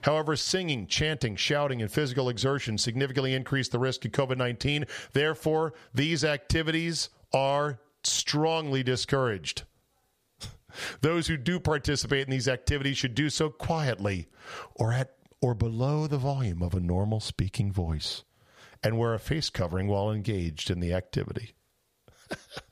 However, singing, chanting, shouting, and physical exertion significantly increase the risk of COVID 19. Therefore, these activities are strongly discouraged. Those who do participate in these activities should do so quietly or at or below the volume of a normal speaking voice and wear a face covering while engaged in the activity.